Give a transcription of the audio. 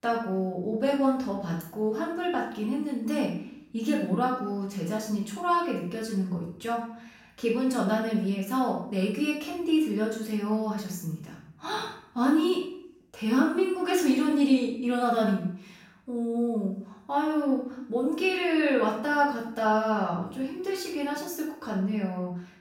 500원 더 받고 환불받긴 했는데 이게 뭐라고 제 자신이 초라하게 느껴지는 거 있죠? 기분 전환을 위해서 내귀에 네 캔디 들려주세요 하셨습니다. 허? 아니 대한민국에서 이런 일이 일어나다니. 어, 아유 먼 길을 왔다 갔다 좀 힘드시긴 하셨을 것 같네요.